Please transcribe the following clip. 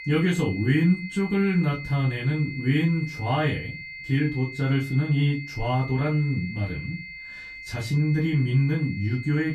여기서 왼쪽을 나타내는 왼 좌에 길도자를 쓰는 이 좌도란 말은 자신들이 믿는 유교의